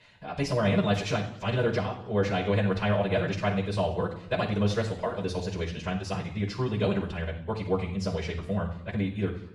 Uh, based on where I am in life, sh- should I find another job or should I go ahead and retire altogether and just try to make this all work? That might be the most stressful part of this whole situation is trying to decide do you-, do you truly go into retirement or keep working in some way, shape, or form? That can be either